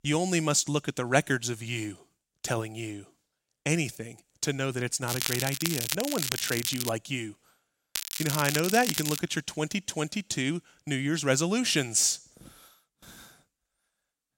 you only must look at the records of you telling you anything to know that it's not a great idea. No one's betrayed you like you. You know how I know that? You can look at your 2022 New Year's resolutions.